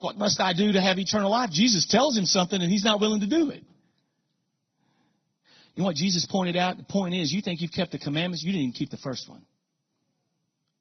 What must I do to have eternal life? Jesus tells him something and he's not willing to do it. You know what Jesus pointed out? The point is, you think you've kept the commandments? You didn't even keep the first one.